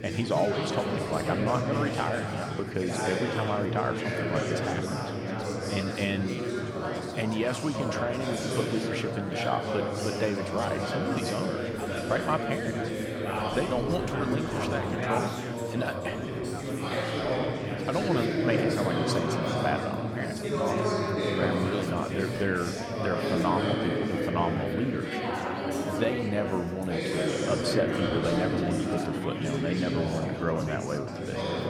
And he's always told me like I'm not going to retire again because every time I retire something like this happens. And and and yes, we can train and we can put leadership in the shop, but but David's right. Some of these owners, right my parents, they don't want to relinquish that control, and I I don't want to make it sound like I'm saying something bad about my parents. I'm not, right? I'm really not. They're, they're, they're phenomenal people. They're phenomenal leaders. They never wanted to upset people. They never wanted to put their foot down. They never wanted to grow in that way with the business.